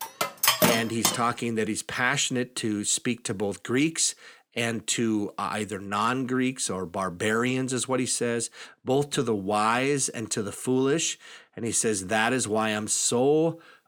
And he's talking that he's passionate to speak to both Greeks and to uh, either non Greeks or barbarians, is what he says, both to the wise and to the foolish. And he says, That is why I'm so